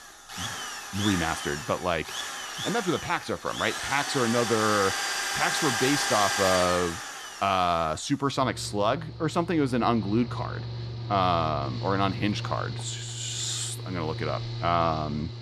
remastered. But like, and that's where the packs are from, right? Packs are another. Packs were based off of. Uh, supersonic slug or something it was an unglued card um or an unhinged card I'm gonna look it up um